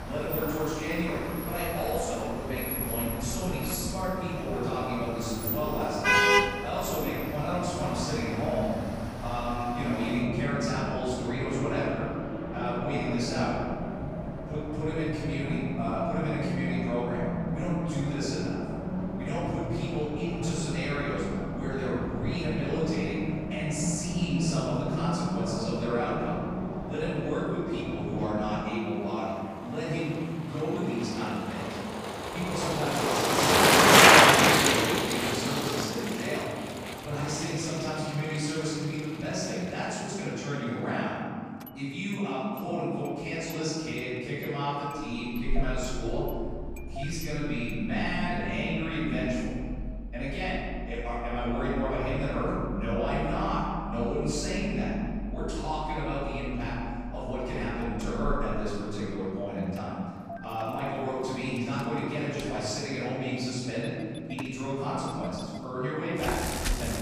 Let them work towards January, but I also would make the point, and so many smart people were talking about this as well last night. I also would make the point. I don't just want them sitting at home, um, you know, eating carrots, apples, Doritos, whatever, uh, waiting this out. put Put them in community. Uh, put them in a community program. We don't do this enough. We don't put people into scenarios where they're rehabilitating and seeing some of the consequences of their outcome. Let him work with people who are not able bodied. Let him go to these kind of things. People sometimes get a sentence, all these famous people get community service instead of jail. But I think sometimes community service can be the best thing. That's what's going to turn you around. If you, um, quote unquote, cancel this kid, kick him off the team, kick him out of school, he's going to be mad and angry and vengeful. And again, am I worried more about him than her? No, I'm not. No one's saying that. We're talking about the impact of what can happen to her at this particular point in time. Uh, Michael wrote to me, he's not going to get it just by sitting at home being suspended. He needs real consequences. Earn your way back, spend